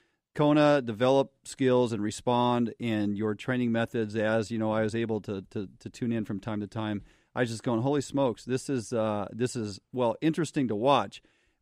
Kona develop skills and respond in your training methods. As you know, I was able to to, to tune in from time to time. I was just going, holy smokes, this is uh, this is well interesting to watch.